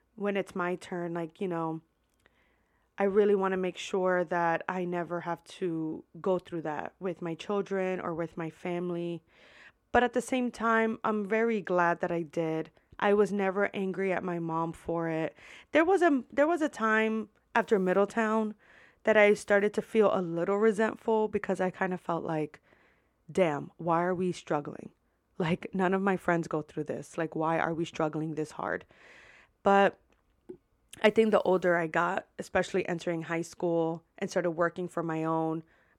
when it's my turn like you know i really want to make sure that i never have to go through that with my children or with my family but at the same time i'm very glad that i did i was never angry at my mom for it there was a there was a time after middletown that i started to feel a little resentful because i kind of felt like damn why are we struggling like, none of my friends go through this. Like, why are we struggling this hard? But I think the older I got, especially entering high school and started working for my own.